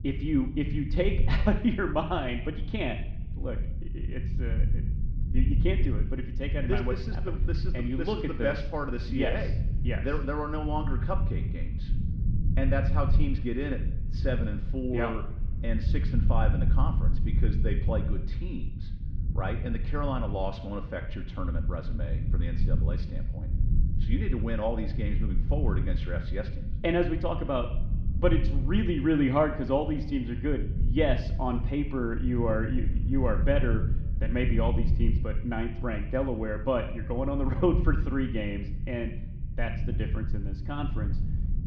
If you if you take out of your mind, but you can't look. It's uh, it, you, you can't do it. But if you take out of your this, mind, what's happening? And you look at this. is the, this is the this, best part of the CAA. Yes. Yeah. There, there are no longer cupcake games, and that's how teams get in at seven and four yeah. and six and five in the conference because they play good teams, right? And the Carolina loss won't affect your tournament resume from the NCAA standpoint. So you need to win all these games moving forward against your FCS teams. And as we talk about but it's really really hard because all these teams are good yes on paper you are you, you are better than maybe all these teams but ninth ranked delaware but you're going on the road for three games and that's the difference in this conference